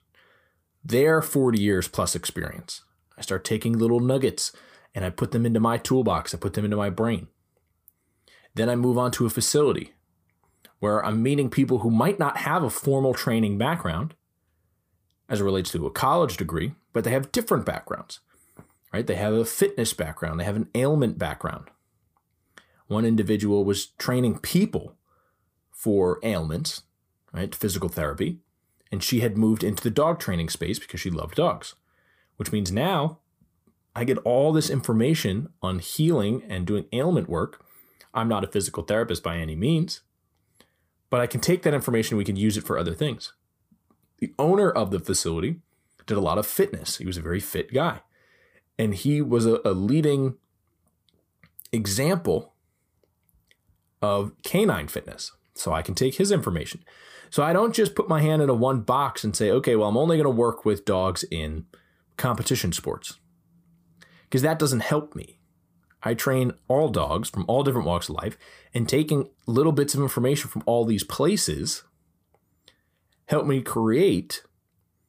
their 40 years plus experience. I start taking little nuggets and I put them into my toolbox, I put them into my brain. Then I move on to a facility where I'm meeting people who might not have a formal training background as it relates to a college degree, but they have different backgrounds, right? They have a fitness background, they have an ailment background. One individual was training people for ailments right physical therapy and she had moved into the dog training space because she loved dogs which means now i get all this information on healing and doing ailment work i'm not a physical therapist by any means but i can take that information and we can use it for other things the owner of the facility did a lot of fitness he was a very fit guy and he was a, a leading example of canine fitness so I can take his information. So I don't just put my hand in a one box and say, okay, well, I'm only going to work with dogs in competition sports. Because that doesn't help me. I train all dogs from all different walks of life, and taking little bits of information from all these places help me create